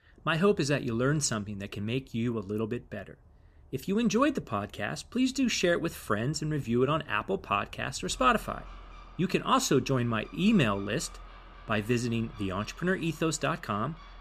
My hope is that you learned something that can make you a little bit better. If you enjoyed the podcast, please do share it with friends and review it on Apple podcasts or Spotify. You can also join my email list by visiting theentrepreneurethos.com